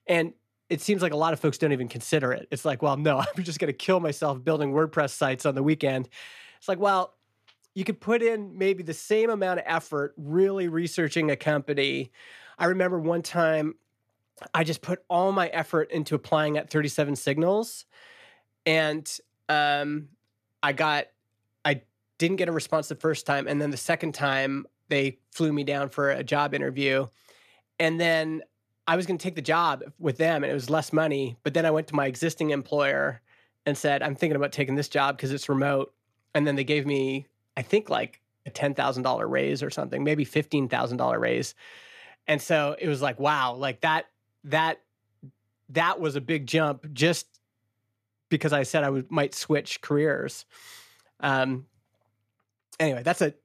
and it seems like a lot of folks don't even consider it. It's like, well, no, I'm just going to kill myself building WordPress sites on the weekend. It's like, well, you could put in maybe the same amount of effort, really researching a company. I remember one time. I just put all my effort into applying at thirty seven signals, and um, I got—I didn't get a response the first time, and then the second time they flew me down for a job interview, and then I was going to take the job with them, and it was less money. But then I went to my existing employer and said, "I'm thinking about taking this job because it's remote." And then they gave me, I think, like a ten thousand dollar raise or something, maybe fifteen thousand dollar raise. And so it was like, wow, like that that that was a big jump just because i said i would, might switch careers um anyway that's